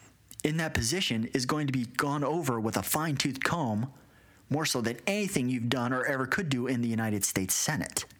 in that position is going to be gone over with a fine-tooth comb more so than anything you've done or ever could do in the United States Senate